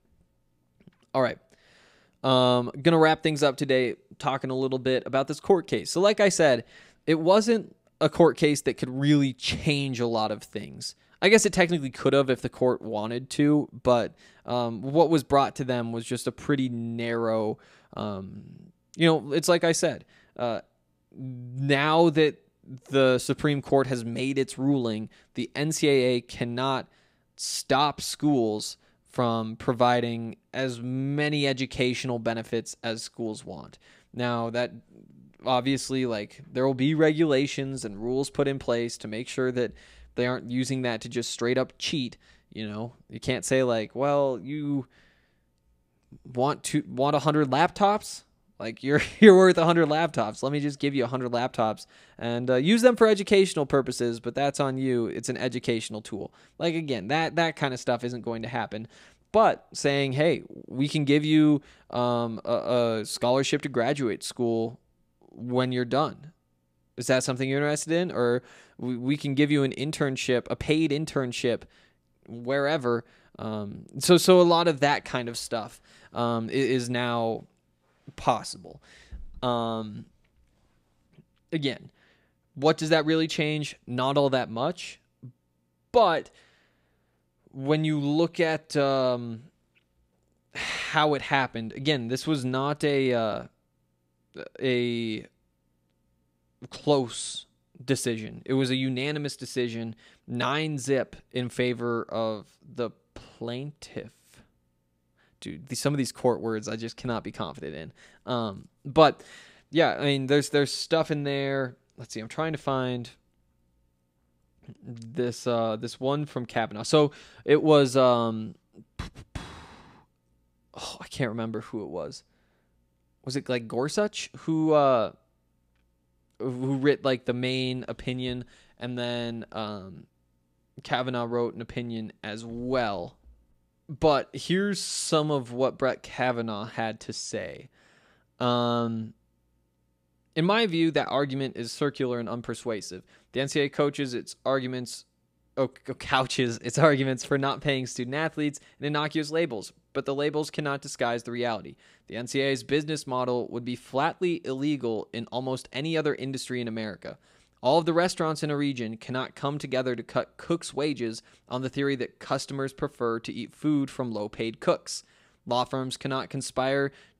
All right. Um, Going to wrap things up today, talking a little bit about this court case. So like I said, it wasn't a court case that could really change a lot of things. I guess it technically could have if the court wanted to, but um, what was brought to them was just a pretty narrow. um, You know, it's like I said, uh, now that the Supreme Court has made its ruling, the NCAA cannot stop schools from providing as many educational benefits as schools want. Now, that obviously, like, there will be regulations and rules put in place to make sure that. They aren't using that to just straight up cheat, you know. You can't say like, "Well, you want to want hundred laptops? Like you're you worth hundred laptops. Let me just give you hundred laptops and uh, use them for educational purposes." But that's on you. It's an educational tool. Like again, that that kind of stuff isn't going to happen. But saying, "Hey, we can give you um, a, a scholarship to graduate school when you're done," is that something you're interested in, or? We can give you an internship, a paid internship, wherever. Um, so so a lot of that kind of stuff um, is now possible. Um, again, what does that really change? Not all that much, but when you look at um, how it happened, again, this was not a uh, a close decision it was a unanimous decision nine zip in favor of the plaintiff dude these, some of these court words i just cannot be confident in um but yeah i mean there's there's stuff in there let's see i'm trying to find this uh this one from kavanaugh so it was um oh i can't remember who it was was it like gorsuch who uh Who writ like the main opinion and then um Kavanaugh wrote an opinion as well. But here's some of what Brett Kavanaugh had to say. Um In my view, that argument is circular and unpersuasive. The NCAA coaches its arguments couches its arguments for not paying student athletes and innocuous labels but the labels cannot disguise the reality. The NCA's business model would be flatly illegal in almost any other industry in America. All of the restaurants in a region cannot come together to cut cooks' wages on the theory that customers prefer to eat food from low-paid cooks. Law firms cannot conspire